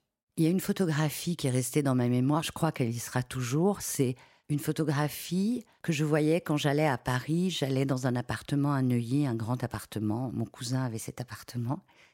Il y a une photographie qui est restée dans ma mémoire. Je crois qu'elle y sera toujours. C'est une photographie que je voyais quand j'allais à Paris. J'allais dans un appartement à Neuilly, un grand appartement. Mon cousin avait cet appartement.